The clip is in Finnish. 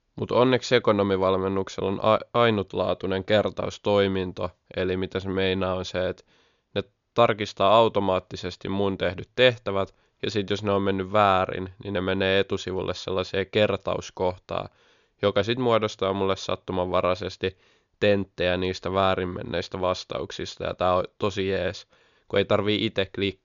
Mutta onneksi ekonomivalmennuksella on a- ainutlaatuinen kertaustoiminto, eli mitä se meinaa on se, että ne tarkistaa automaattisesti mun tehdyt tehtävät ja sitten jos ne on mennyt väärin, niin ne menee etusivulle sellaiseen kertauskohtaan, joka sitten muodostaa mulle sattumanvaraisesti tenttejä niistä väärin menneistä vastauksista ja tää on tosi jees kun ei tarvii itse